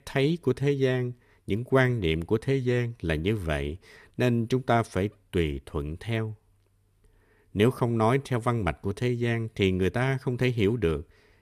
thấy của thế gian những quan niệm của thế gian là như vậy nên chúng ta phải tùy thuận theo nếu không nói theo văn mạch của thế gian thì người ta không thể hiểu được